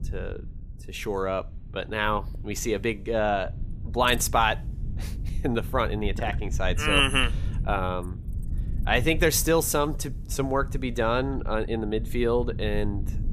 to to shore up, but now we see a big uh, blind spot in the front in the attacking side. So um, I think there's still some to, some work to be done on, in the midfield and